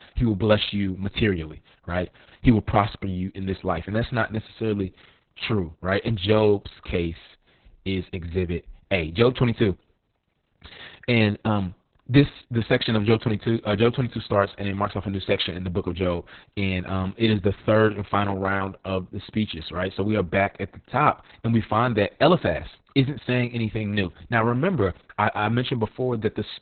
He will bless you materially. Right? He will prosper you in this life, and that's not necessarily. True, right? And Job's case is Exhibit A, Job twenty-two, and um, this the section of Job twenty-two. Uh, Job twenty-two starts and it marks off a new section in the book of Job, and um, it is the third and final round of the speeches, right? So we are back at the top, and we find that Eliphaz isn't saying anything new. Now, remember, I, I mentioned before that the